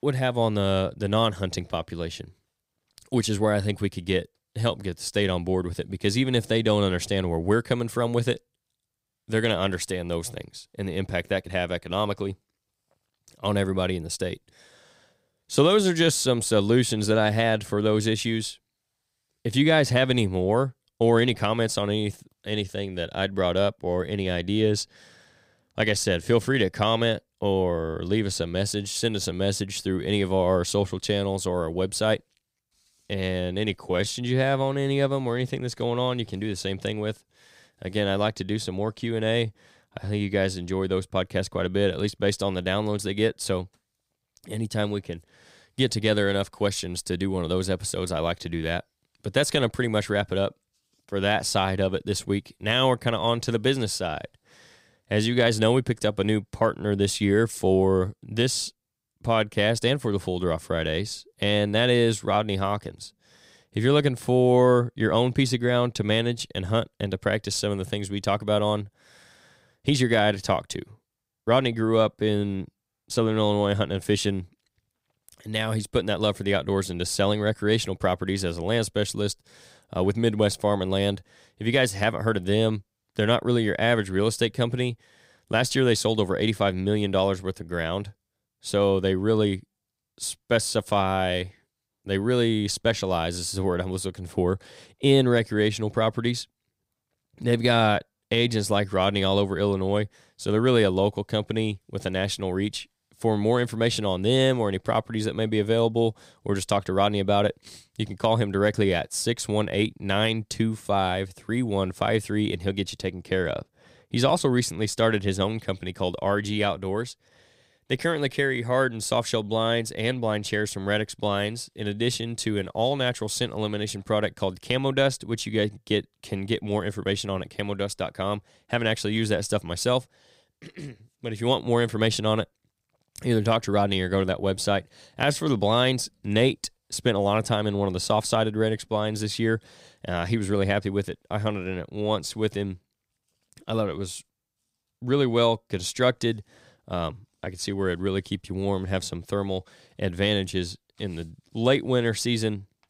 would have on the the non-hunting population, which is where I think we could get help get the state on board with it. Because even if they don't understand where we're coming from with it, they're going to understand those things and the impact that could have economically on everybody in the state. So those are just some solutions that I had for those issues. If you guys have any more or any comments on any th- anything that I'd brought up or any ideas, like I said, feel free to comment or leave us a message. Send us a message through any of our social channels or our website. And any questions you have on any of them or anything that's going on, you can do the same thing with. Again, I'd like to do some more Q&A. I think you guys enjoy those podcasts quite a bit, at least based on the downloads they get. So anytime we can get together enough questions to do one of those episodes, I like to do that. But that's going to pretty much wrap it up for that side of it this week. Now we're kind of on to the business side. As you guys know, we picked up a new partner this year for this podcast and for the Folder Off Fridays, and that is Rodney Hawkins. If you're looking for your own piece of ground to manage and hunt and to practice some of the things we talk about on, he's your guy to talk to. Rodney grew up in Southern Illinois hunting and fishing. And now he's putting that love for the outdoors into selling recreational properties as a land specialist uh, with Midwest Farm and Land. If you guys haven't heard of them, they're not really your average real estate company. Last year, they sold over $85 million worth of ground. So they really specify, they really specialize, this is the word I was looking for, in recreational properties. They've got agents like Rodney all over Illinois. So they're really a local company with a national reach. For more information on them or any properties that may be available, or just talk to Rodney about it, you can call him directly at 618-925-3153 and he'll get you taken care of. He's also recently started his own company called RG Outdoors. They currently carry hard and soft shell blinds and blind chairs from Reddix Blinds, in addition to an all-natural scent elimination product called Camo Dust, which you guys get can get more information on at CamoDust.com. Haven't actually used that stuff myself. but if you want more information on it, either talk to rodney or go to that website as for the blinds nate spent a lot of time in one of the soft sided X blinds this year uh, he was really happy with it i hunted in it once with him i thought it was really well constructed um, i could see where it would really keep you warm and have some thermal advantages in the late winter season